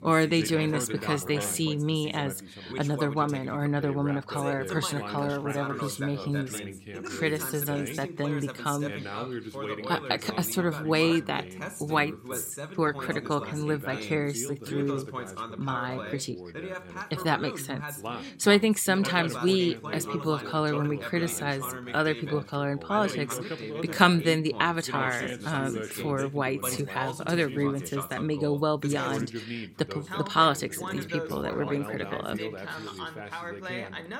Or are they doing this because they see me as another woman or another woman of color, a person of color, or whatever, who's making these criticisms that then become a, a, a sort of way that whites who are critical can live vicariously through my critique? If that makes sense. So, I think sometimes we as people of color, when we criticize other people of color in politics, become then the avatar um, for whites who have other grievances that may go well beyond the, po- the politics of these people that we're being critical of.